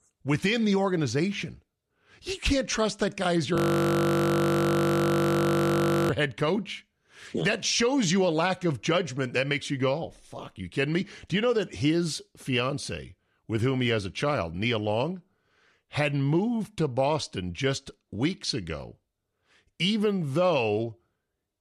within the organization, you can't trust that guy as your head coach. Yeah. That shows you a lack of judgment. That makes you go, "Oh, fuck! Are you kidding me? Do you know that his fiance, with whom he has a child, Nia Long?" Had moved to Boston just weeks ago, even though